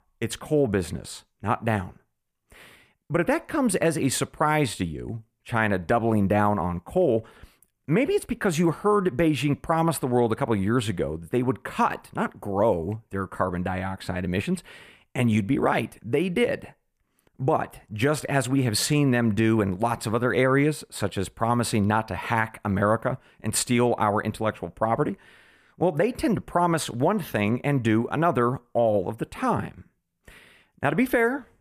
its coal business, not down. But if that comes as a surprise to you, China doubling down on coal, maybe it's because you heard Beijing promise the world a couple of years ago that they would cut, not grow, their carbon dioxide emissions, and you'd be right. They did, but just as we have seen them do in lots of other areas, such as promising not to hack America and steal our intellectual property. Well, they tend to promise one thing and do another all of the time. Now, to be fair,